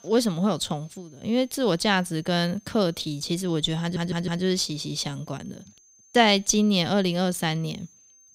为什么会有重复的？因为自我价值跟课题，其实我觉得它就是息息相关的。在今年二零二三年